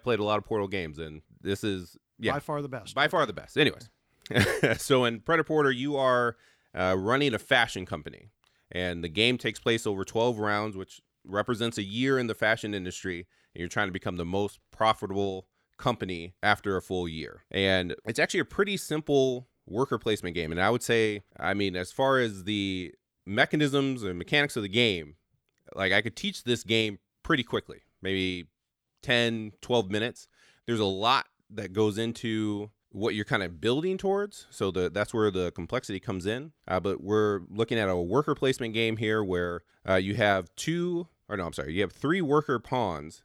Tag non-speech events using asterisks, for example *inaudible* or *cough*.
played a lot of portal games and this is yeah, by far the best by far the best anyways *laughs* so in predator porter you are uh, running a fashion company and the game takes place over 12 rounds which Represents a year in the fashion industry, and you're trying to become the most profitable company after a full year. And it's actually a pretty simple worker placement game. And I would say, I mean, as far as the mechanisms and mechanics of the game, like I could teach this game pretty quickly, maybe 10, 12 minutes. There's a lot that goes into what you're kind of building towards. So the that's where the complexity comes in. Uh, but we're looking at a worker placement game here, where uh, you have two. Oh, no, I'm sorry. You have three worker pawns,